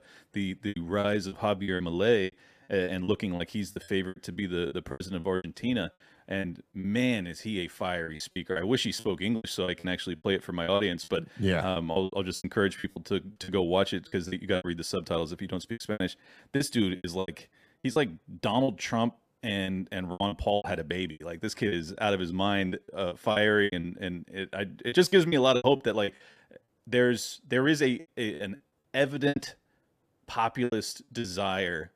the the rise of Javier Malay and looking like he's the favorite to be the, the president of Argentina. And man, is he a fiery speaker! I wish he spoke English so I can actually play it for my audience. But yeah, um, I'll, I'll just encourage people to to go watch it because you got to read the subtitles if you don't speak Spanish. This dude is like he's like Donald Trump and and Ron Paul had a baby. Like this kid is out of his mind, uh, fiery, and and it I, it just gives me a lot of hope that like there's there is a, a an evident populist desire